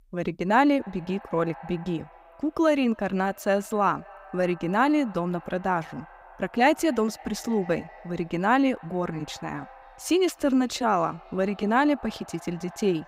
в оригинале беги кролик беги кукла реинкарнация зла в оригинале дом на продажу проклятие дом с прислугой в оригинале горничная синистер начало в оригинале похититель детей